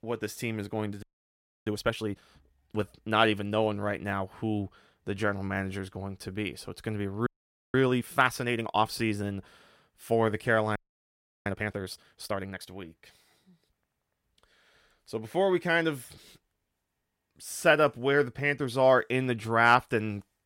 what this team is going to do especially with not even knowing right now who the general manager is going to be so it's going to be a really fascinating offseason for the Carolina Panthers Starting next week, so before we kind of set up where the Panthers are in the draft and